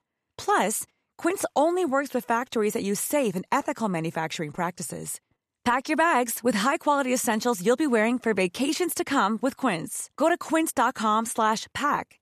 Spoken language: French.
Plus, Quince only works with factories that use safe and ethical manufacturing practices. Pack your bags with high-quality essentials you'll be wearing for vacations to come with Quince. Go to quince.com/pack